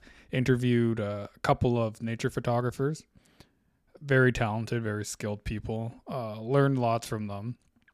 interviewed a couple of nature photographers very talented very skilled people uh, learned lots from them